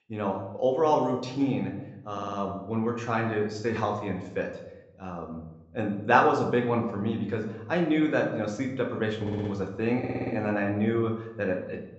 you know overall routine uh, when we're trying to stay healthy and fit um, and that was a big one for me because i knew that you know sleep deprivation was a thing and then i knew that it, it